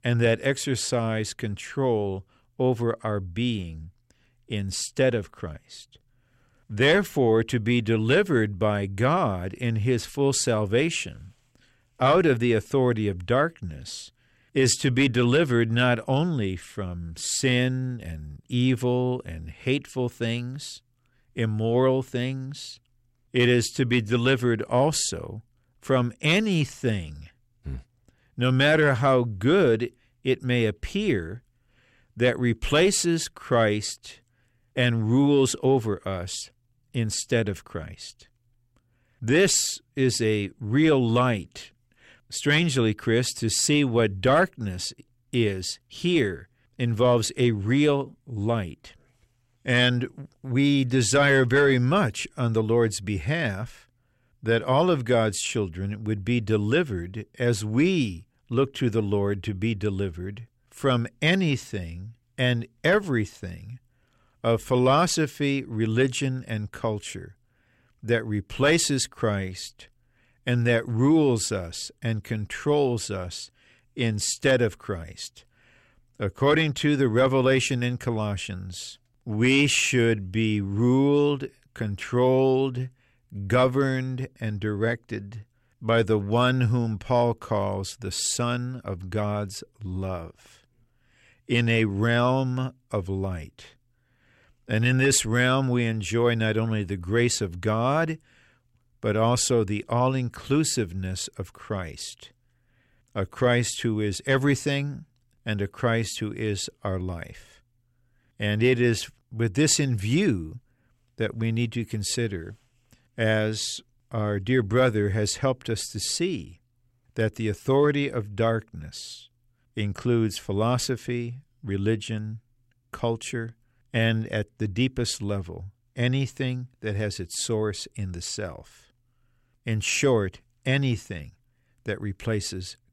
and that exercise control over our being instead of Christ. Therefore, to be delivered by God in His full salvation out of the authority of darkness is to be delivered not only from sin and evil and hateful things, immoral things, it is to be delivered also from anything, hmm. no matter how good it may appear, that replaces Christ and rules over us. Instead of Christ, this is a real light. Strangely, Chris, to see what darkness is here involves a real light. And we desire very much on the Lord's behalf that all of God's children would be delivered as we look to the Lord to be delivered from anything and everything. Of philosophy, religion, and culture that replaces Christ and that rules us and controls us instead of Christ. According to the revelation in Colossians, we should be ruled, controlled, governed, and directed by the one whom Paul calls the Son of God's love in a realm of light. And in this realm, we enjoy not only the grace of God, but also the all inclusiveness of Christ, a Christ who is everything and a Christ who is our life. And it is with this in view that we need to consider, as our dear brother has helped us to see, that the authority of darkness includes philosophy, religion, culture. And at the deepest level, anything that has its source in the self. In short, anything that replaces